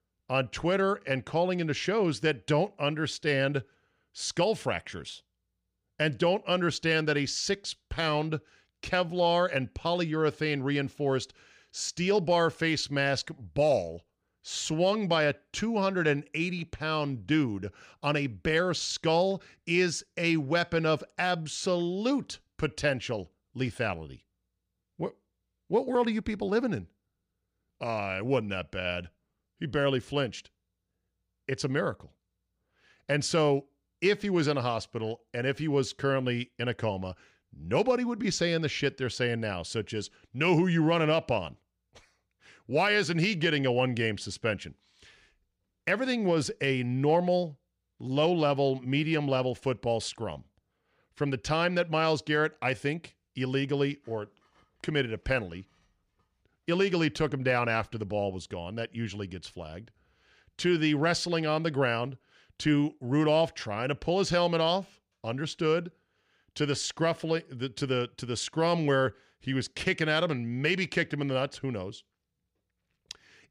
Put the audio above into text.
on Twitter and calling into shows that don't understand skull fractures and don't understand that a six pound Kevlar and polyurethane reinforced steel bar face mask ball swung by a two hundred and eighty pound dude on a bare skull is a weapon of absolute potential lethality. what what world are you people living in ah uh, it wasn't that bad he barely flinched it's a miracle and so if he was in a hospital and if he was currently in a coma. Nobody would be saying the shit they're saying now such as know who you running up on. Why isn't he getting a one game suspension? Everything was a normal low level medium level football scrum. From the time that Miles Garrett, I think, illegally or committed a penalty. Illegally took him down after the ball was gone. That usually gets flagged. To the wrestling on the ground, to Rudolph trying to pull his helmet off. Understood? To the, the to the to the scrum where he was kicking at him and maybe kicked him in the nuts. Who knows?